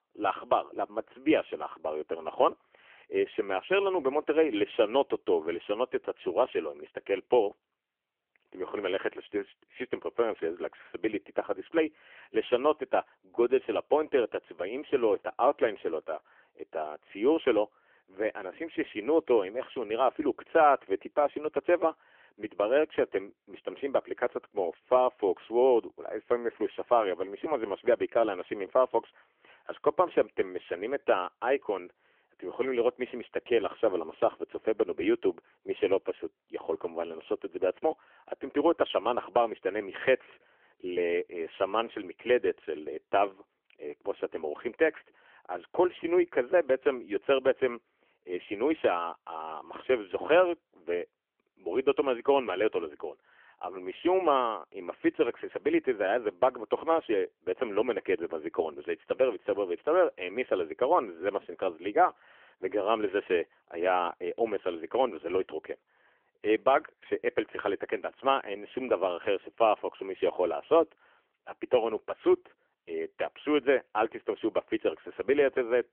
לעכבר, למצביע של העכבר יותר נכון. Eh, שמאפשר לנו במונטריי לשנות אותו ולשנות את הצורה שלו. אם נסתכל פה, אתם יכולים ללכת ל-System Preferences, ל-Accessibility l- תחת ה-display, לשנות את הגודל של הפוינטר, את הצבעים שלו, את ה-outline שלו, את, ה- את הציור שלו, ואנשים ששינו אותו עם איך שהוא נראה, אפילו קצת, וטיפה שינו את הצבע, מתברר כשאתם משתמשים באפליקציות כמו Firefox, World, אולי לפעמים אפילו שפארי, אבל משום מה זה משביע בעיקר לאנשים עם Firefox, אז כל פעם שאתם משנים את האייקון, אתם יכולים לראות מי שמשתכל עכשיו על המסך וצופה בנו ביוטיוב, מי שלא פשוט יכול כמובן לנסות את זה בעצמו. אתם תראו את השמן עכבר משתנה מחץ לשמן של מקלדת של תו, כמו שאתם עורכים טקסט. אז כל שינוי כזה בעצם יוצר בעצם שינוי שהמחשב שה- זוכר ו... מוריד אותו מהזיכרון מעלה אותו לזיכרון אבל משום מה עם הפיצ'ר אקסיסביליטי זה היה איזה באג בתוכנה שבעצם לא מנקה את זה מהזיכרון, וזה הצטבר והצטבר והצטבר העמיס על הזיכרון זה מה שנקרא זליגה וגרם לזה שהיה עומס על הזיכרון וזה לא התרוקם. באג שאפל צריכה לתקן בעצמה אין שום דבר אחר שפארפוקס הוא מי שיכול לעשות הפתרון הוא פשוט. תאפשו את זה, אל תסתמשו בפיצ'ר אקססיבילי הזה,